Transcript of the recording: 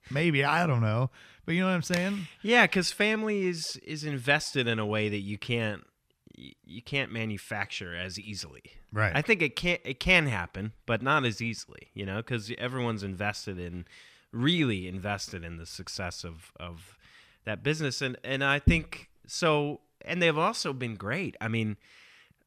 Maybe I don't know. But you know what I'm saying? Yeah, because family is is invested in a way that you can't you can't manufacture as easily. Right. I think it can it can happen, but not as easily. You know, because everyone's invested in. Really invested in the success of of that business, and, and I think so. And they've also been great. I mean,